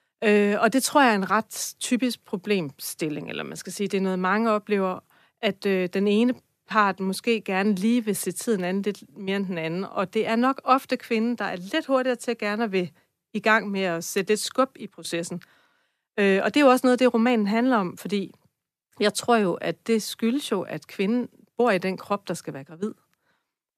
og det tror jeg er en ret typisk problemstilling, eller man skal sige, det er noget, mange oplever, at den ene part måske gerne lige vil se tiden anden lidt mere end den anden. Og det er nok ofte kvinden, der er lidt hurtigere til at gerne vil i gang med at sætte lidt skub i processen. Og det er jo også noget det, romanen handler om, fordi jeg tror jo, at det skyldes jo, at kvinden bor i den krop, der skal være gravid.